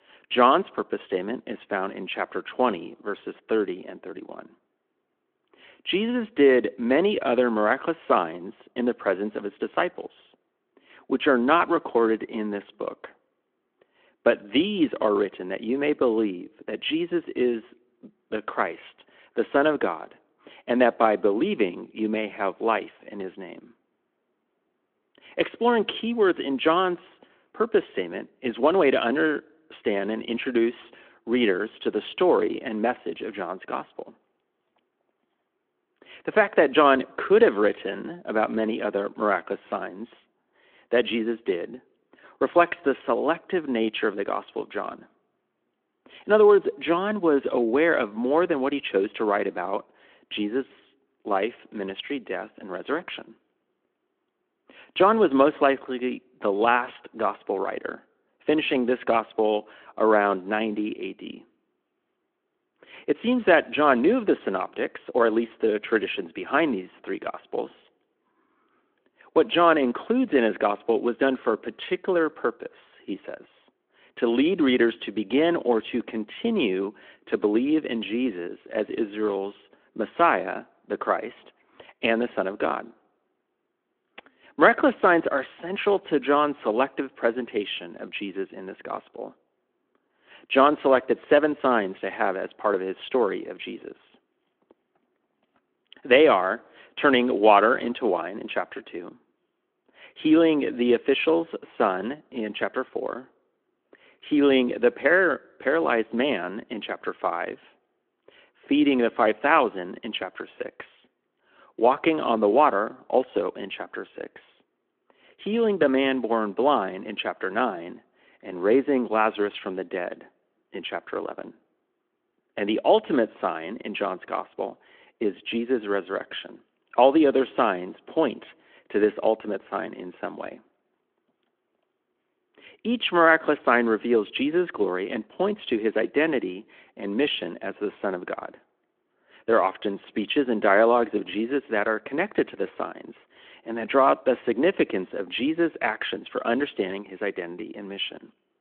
John's purpose statement is found in chapter 20, verses 30 and 31. Jesus did many other miraculous signs in the presence of his disciples, which are not recorded in this book. But these are written that you may believe that Jesus is the Christ, the Son of God, and that by believing you may have life in his name. Exploring keywords in John's purpose statement is one way to understand and introduce readers to the story and message of John's gospel. The fact that John could have written about many other miraculous signs that Jesus did reflects the selective nature of the Gospel of John. In other words, John was aware of more than what he chose to write about Jesus' life, ministry, death, and resurrection. John was most likely the last Gospel writer, finishing this Gospel around 90 AD. It seems that John knew of the synoptics, or at least the traditions behind these three gospels. What John includes in his gospel was done for a particular purpose, he says, to lead readers to begin or to continue to believe in Jesus as Israel's Messiah, the Christ, and the Son of God. Miraculous signs are central to John's selective presentation of Jesus in this gospel. John selected seven signs to have as part of his story of Jesus. They are turning water into wine in chapter 2, healing the official's son in chapter 4, healing the par- paralyzed man in chapter 5, feeding the 5,000 in chapter 6, walking on the water also in chapter 6, healing the man born blind in chapter 9. And raising Lazarus from the dead in chapter 11. And the ultimate sign in John's gospel is Jesus' resurrection. All the other signs point to this ultimate sign in some way. Each miraculous sign reveals Jesus' glory and points to his identity and mission as the Son of God. There are often speeches and dialogues of Jesus that are connected to the signs and that draw out the significance of Jesus' actions for understanding his identity and mission.